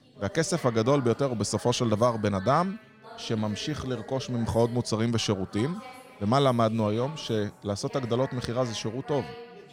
והכסף הגדול ביותר הוא בסופו של דבר בן אדם, שממשיך לרכוש ממך עוד מוצרים ושירותים, ומה למדנו היום? שלעשות הגדלות מכירה זה שירות טוב.